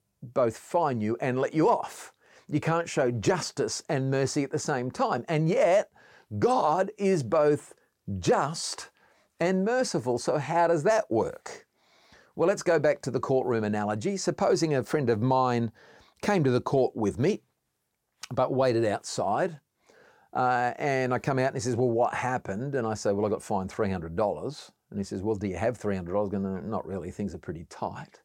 both fine you and let you off. You can't show justice and mercy at the same time. And yet, God is both just and merciful. So, how does that work? Well, let's go back to the courtroom analogy. Supposing a friend of mine came to the court with me. But waited outside. Uh, and I come out and he says, Well, what happened? And I say, Well, I got fined $300. And he says, Well, do you have $300? I'm gonna, Not really. Things are pretty tight.